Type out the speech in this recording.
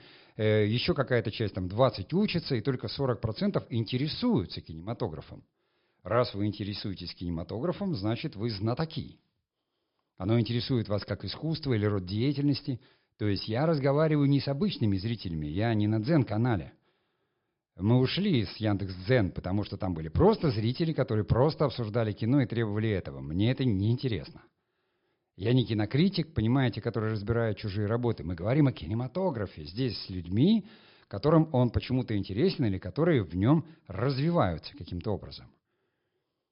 э, еще какая-то часть, там 20 учатся, и только 40% интересуются кинематографом. Раз вы интересуетесь кинематографом, значит, вы знатоки. Оно интересует вас как искусство или род деятельности. То есть я разговариваю не с обычными зрителями, я не на Дзен-канале мы ушли из Яндекс Яндекс.Дзен, потому что там были просто зрители, которые просто обсуждали кино и требовали этого. Мне это не интересно. Я не кинокритик, понимаете, который разбирает чужие работы. Мы говорим о кинематографе. Здесь с людьми, которым он почему-то интересен или которые в нем развиваются каким-то образом.